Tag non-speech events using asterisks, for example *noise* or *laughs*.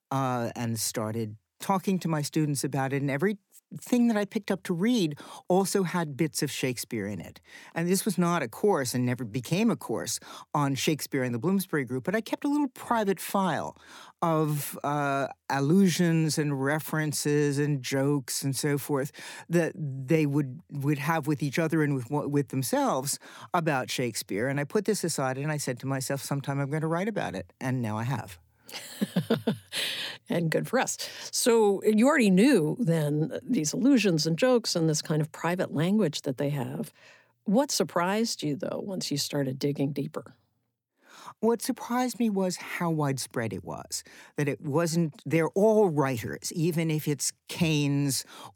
and started talking to my students about it and every Thing that I picked up to read also had bits of Shakespeare in it, and this was not a course, and never became a course on Shakespeare and the Bloomsbury Group. But I kept a little private file of uh, allusions and references and jokes and so forth that they would would have with each other and with with themselves about Shakespeare. And I put this aside, and I said to myself, sometime I'm going to write about it. And now I have. *laughs* And good for us. So you already knew then these allusions and jokes and this kind of private language that they have. What surprised you though, once you started digging deeper? What surprised me was how widespread it was. That it wasn't—they're all writers, even if it's Keynes